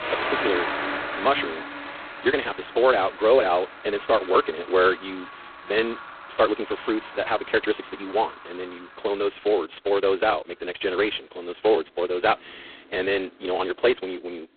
a particular mushroom, you're going to have to spore it out, grow it out, and then start working it where you then start looking for fruits that have the characteristics that you want. And then you clone those forward, spore those out, make the next generation, clone those forward, spore those out. And then, you know, on your plates, when you, when you,